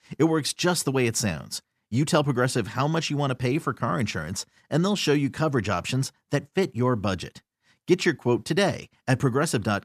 It works just the way it sounds. You tell Progressive how much you want to pay for car insurance, and they'll show you coverage options that fit your budget. Get your quote today at